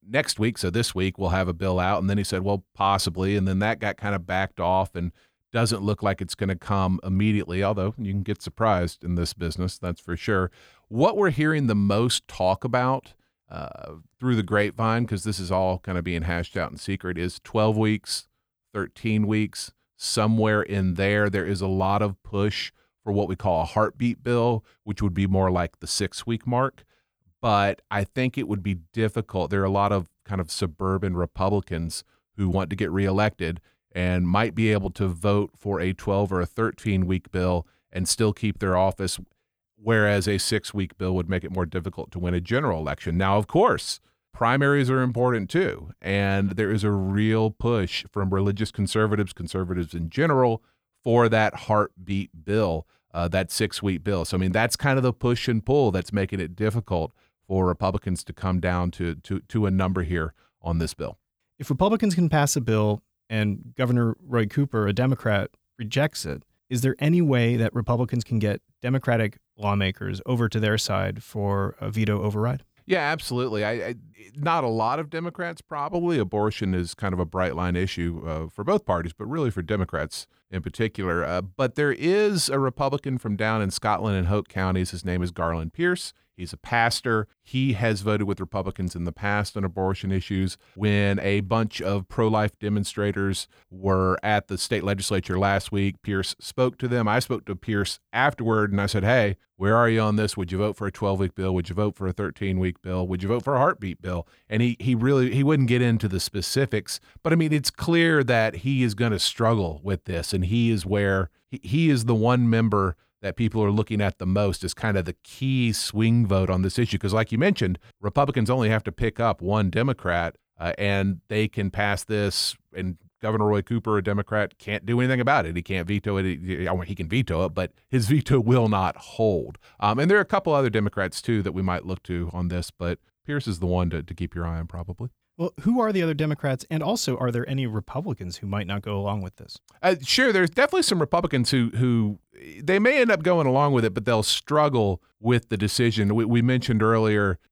next week so this week we'll have a bill out." And then he said, "Well, possibly." And then that got kind of backed off and doesn't look like it's going to come immediately. Although, you can get surprised in this business, that's for sure. What we're hearing the most talk about uh, through the grapevine, because this is all kind of being hashed out in secret, is 12 weeks, 13 weeks, somewhere in there. There is a lot of push for what we call a heartbeat bill, which would be more like the six week mark. But I think it would be difficult. There are a lot of kind of suburban Republicans who want to get reelected and might be able to vote for a 12 or a 13 week bill and still keep their office. Whereas a six week bill would make it more difficult to win a general election. Now, of course, primaries are important too. And there is a real push from religious conservatives, conservatives in general, for that heartbeat bill, uh, that six week bill. So, I mean, that's kind of the push and pull that's making it difficult for Republicans to come down to, to, to a number here on this bill. If Republicans can pass a bill and Governor Roy Cooper, a Democrat, rejects it, is there any way that Republicans can get Democratic lawmakers over to their side for a veto override? Yeah, absolutely. I, I, not a lot of Democrats, probably. Abortion is kind of a bright line issue uh, for both parties, but really for Democrats in particular uh, but there is a republican from down in Scotland and Hope counties his name is Garland Pierce he's a pastor he has voted with republicans in the past on abortion issues when a bunch of pro life demonstrators were at the state legislature last week Pierce spoke to them I spoke to Pierce afterward and I said hey where are you on this would you vote for a 12 week bill would you vote for a 13 week bill would you vote for a heartbeat bill and he he really he wouldn't get into the specifics but i mean it's clear that he is going to struggle with this and and he is where he is the one member that people are looking at the most is kind of the key swing vote on this issue because like you mentioned republicans only have to pick up one democrat uh, and they can pass this and governor roy cooper a democrat can't do anything about it he can't veto it he, he can veto it but his veto will not hold um, and there are a couple other democrats too that we might look to on this but pierce is the one to, to keep your eye on probably well, who are the other Democrats? And also, are there any Republicans who might not go along with this? Uh, sure. There's definitely some Republicans who, who they may end up going along with it, but they'll struggle with the decision. We, we mentioned earlier,